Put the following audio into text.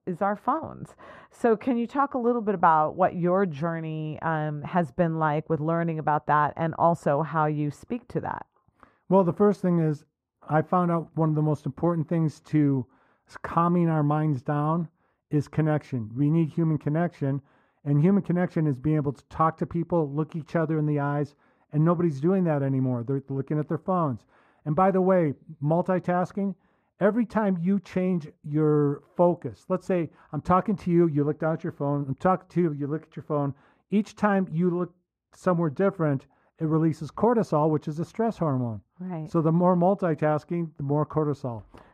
is our phones. So, can you talk a little bit about what your journey um, has been like with learning about that and also how you speak to that? Well, the first thing is I found out one of the most important things to calming our minds down is connection. We need human connection and human connection is being able to talk to people, look each other in the eyes, and nobody's doing that anymore. they're looking at their phones. and by the way, multitasking, every time you change your focus, let's say i'm talking to you, you look down at your phone, i'm talking to you, you look at your phone, each time you look somewhere different, it releases cortisol, which is a stress hormone. Right. so the more multitasking, the more cortisol.